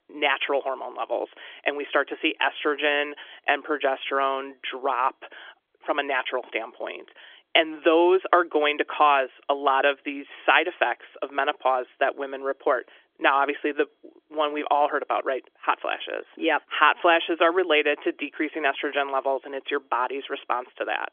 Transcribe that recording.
natural hormone levels. And we start to see estrogen and progesterone drop from a natural standpoint. And those are going to cause a lot of these side effects of menopause that women report. Now, obviously, the one we've all heard about, right? Hot flashes. Yep. Hot flashes are related to decreasing estrogen levels, and it's your body's response to that.